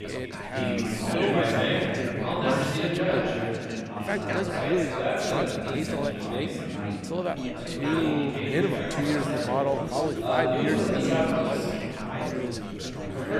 It has so much alcohol in it. It is such a big beer. In fact, it doesn't really honestly taste all that great. Till about two minimum, two years in the bottle, probably five years, seven years is probably where it tastes really good.